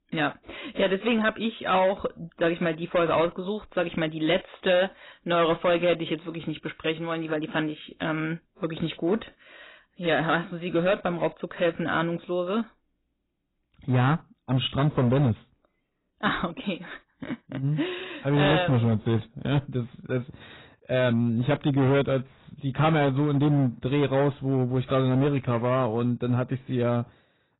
Ja, ja, deswegen habe ich auch, sage ich mal, die Folge ausgesucht, sage ich mal die letzte neuere Folge hätte ich jetzt wirklich nicht besprechen wollen, die, weil die fand ich ähm, wirklich nicht gut. Ja, hast du sie gehört beim Raubzug helfen ahnungslose? Ja, am Strand von Venice. Ah okay, mhm. habe ich ähm, dir letztes Mal schon erzählt. Ja, das, das, ähm, ich habe die gehört, als die kam ja so in dem Dreh raus, wo, wo ich gerade in Amerika war. Und dann hatte ich sie ja,